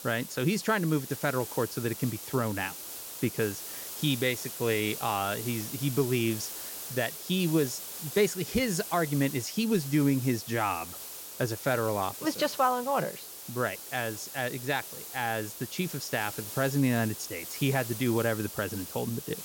right? So he's trying to move it to federal court so that it can be thrown out because he basically uh, he's he believes that he was basically his argument is he was doing his job as a federal officer. Was just following orders, right? As, as exactly as the chief of staff of the president of the United States, he had to do whatever the president told him to do.